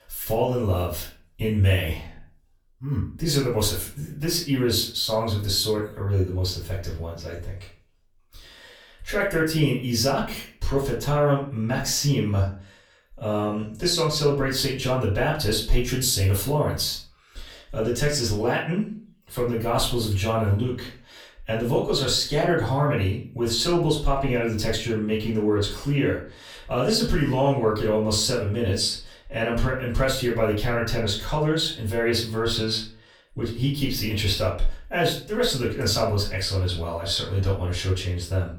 fall in love in May. Mm. These are the most. Eff- this era's songs of this sort are really the most effective ones, I think. Track thirteen, Isaac Profetarum Maxim. Um, this song celebrates Saint John the Baptist, patron saint of Florence. Uh, the text is Latin from the Gospels of John and Luke, and the vocals are scattered harmony with syllables popping out of the texture, making the words clear. Uh, this is a pretty long work at almost seven minutes, and I'm pr- impressed here by the countertenor's colors in various verses, which he keeps the interest up. As the rest of the ensemble is excellent as well, I certainly don't want to shortchange them.